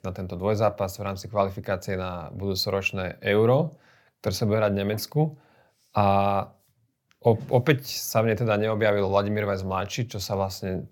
na tento dvojzápas v rámci kvalifikácie na budúco-ročné euro, ktoré sa bude hrať v Nemecku. A opäť sa mne teda neobjavil Vladimír Vajs mladší, čo sa vlastne